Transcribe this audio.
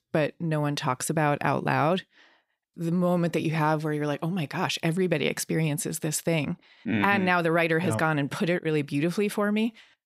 but no one talks about out loud the moment that you have where you're like, oh my gosh, everybody experiences this thing. Mm-hmm. And now the writer has yep. gone and put it really beautifully for me.